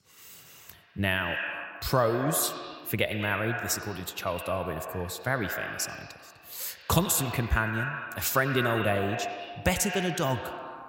Now, pros. For getting married, this according to Charles Darwin, of course, very famous scientist. Constant companion, a friend in old age, better than a dog.